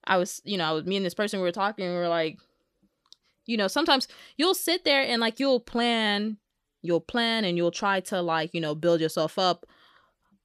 i was you know I was, me and this person we were talking we were like you know sometimes you'll sit there and like you'll plan you'll plan and you'll try to like you know build yourself up